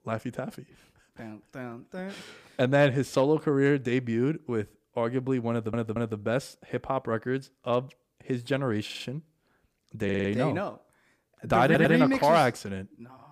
Laffy Taffy. Dan, dan, dan. and then his solo career debuted with arguably one of the best hip-hop records of his generation Day no, died the in a car is, accident no